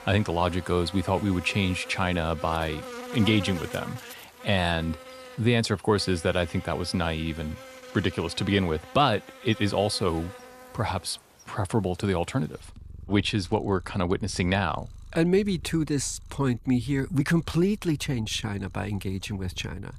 I think the logic goes we thought we would change China by engaging with them. And the answer, of course, is that I think that was naive and ridiculous to begin with, but it is also perhaps preferable to the alternative which is what we're kind of witnessing now and maybe to this point me here we completely changed China by engaging with China